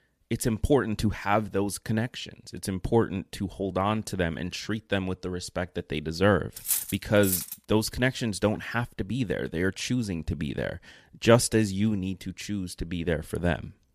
it's important to have those connections it's important to hold on to them and treat them with the respect that they deserve because those connections don't have to be there they are choosing to be there just as you need to choose to be there for them